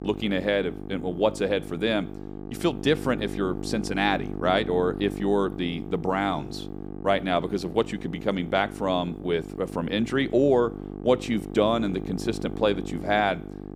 looking ahead of what's ahead for them. You feel different if you're Cincinnati, right? Or if you're the, the Browns right now because of what you could be coming back from, with, uh, from injury or what you've done and the consistent play that you've had